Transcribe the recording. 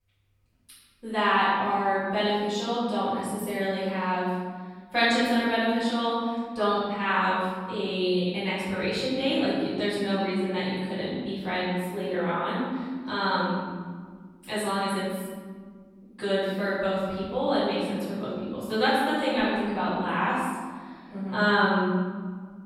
that are beneficial don't necessarily have. Friendships that are beneficial don't have a an expiration date. Like you, there's no reason that you couldn't be friends later on, um, as long as it's good for both people and makes sense for both people. So that's the thing I would think about last. Mm-hmm. Um,